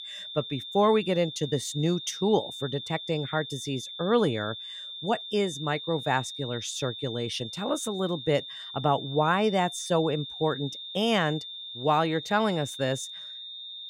but before we get into this new tool for detecting heart disease earlier what is microvascular circulation tell us a little bit about why that's so important and while you're telling us this